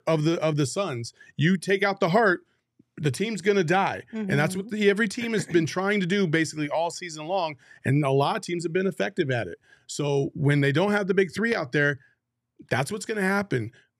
of the of the Suns. You take out the heart. The team's gonna die, mm-hmm. and that's what the, every team has been trying to do basically all season long. And a lot of teams have been effective at it. So when they don't have the big three out there, that's what's gonna happen.